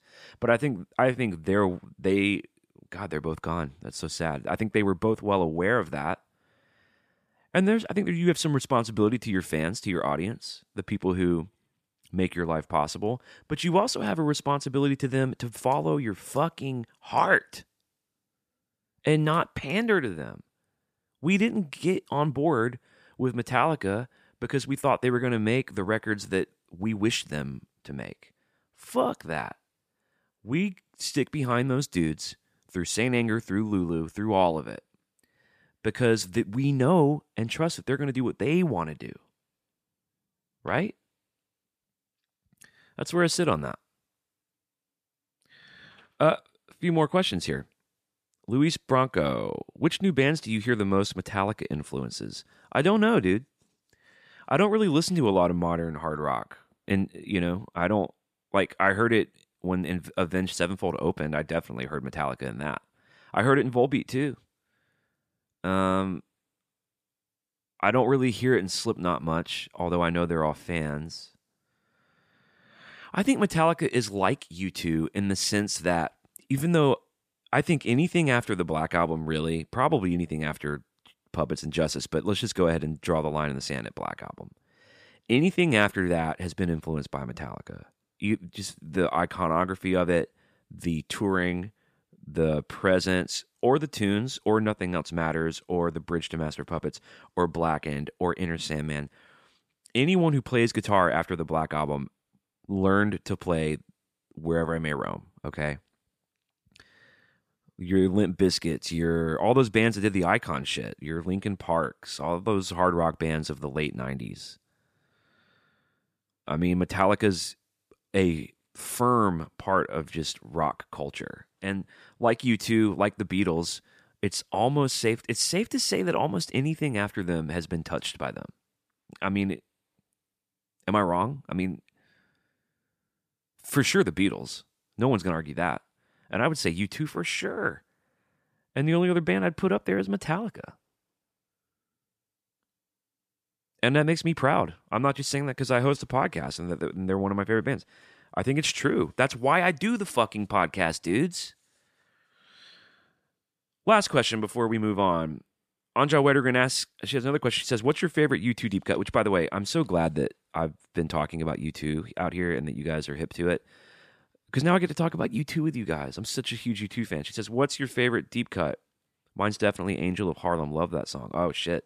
But I think I think they they God they're both gone. That's so sad. I think they were both well aware of that. And there's I think there, you have some responsibility to your fans, to your audience, the people who make your life possible. But you also have a responsibility to them to follow your fucking heart and not pander to them. We didn't get on board. With Metallica because we thought they were going to make the records that we wished them to make. Fuck that. We stick behind those dudes through Saint Anger, through Lulu, through all of it, because we know and trust that they're going to do what they want to do. Right? That's where I sit on that. Uh, a few more questions here luis bronco which new bands do you hear the most metallica influences i don't know dude i don't really listen to a lot of modern hard rock and you know i don't like i heard it when avenged sevenfold opened i definitely heard metallica in that i heard it in volbeat too Um, i don't really hear it in slipknot much although i know they're all fans i think metallica is like you two in the sense that even though I think anything after the black album really, probably anything after Puppets and Justice, but let's just go ahead and draw the line in the sand at Black Album. Anything after that has been influenced by Metallica. You just the iconography of it, the touring, the presence, or the tunes, or nothing else matters, or The Bridge to Master Puppets or Black End or Inner Sandman. Anyone who plays guitar after the Black album learned to play wherever I may roam, okay? Your Limp Biscuits, your all those bands that did the icon shit. Your Linkin Parks, all of those hard rock bands of the late nineties. I mean, Metallica's a firm part of just rock culture, and like you 2 like the Beatles. It's almost safe. It's safe to say that almost anything after them has been touched by them. I mean, am I wrong? I mean, for sure, the Beatles. No one's gonna argue that. And I would say U2 for sure. And the only other band I'd put up there is Metallica. And that makes me proud. I'm not just saying that because I host a podcast and they're one of my favorite bands. I think it's true. That's why I do the fucking podcast, dudes. Last question before we move on Anja Weddergren asks, she has another question. She says, What's your favorite U2 deep cut? Which, by the way, I'm so glad that I've been talking about U2 out here and that you guys are hip to it. Because now I get to talk about U2 with you guys. I'm such a huge U2 fan. She says, What's your favorite deep cut? Mine's definitely Angel of Harlem. Love that song. Oh, shit.